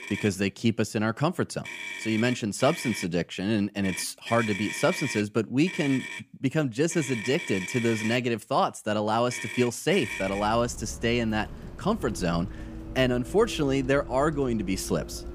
because they keep us in our comfort zone. So, you mentioned substance addiction, and, and it's hard to beat substances, but we can become just as addicted to those negative thoughts that allow us to feel safe, that allow us to stay in that comfort zone. And unfortunately, there are going to be slips.